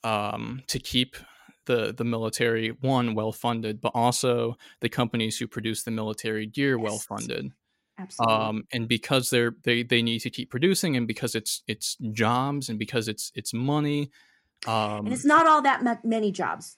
um, to keep. The, the military one well funded, but also the companies who produce the military gear yes. well funded. Um, and because they're, they they need to keep producing, and because it's it's jobs, and because it's it's money. Um, and it's not all that ma- many jobs,